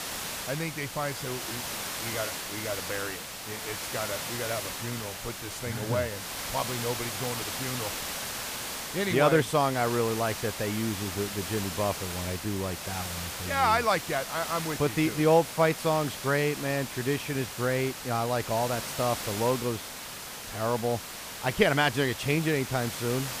I think they finally said, "We got to, we got to bury it. it it's got to, we got to have a funeral, and put this thing away." Probably nobody's going to the funeral. Anyway, the other song I really like that they use is the, the Jimmy Buffett one. I do like that one. That they yeah, use. I like that. I, I'm with but you. But the too. the old fight song's great, man. Tradition is great. You know, I like all that stuff. The logo's terrible. I can't imagine they change it anytime soon.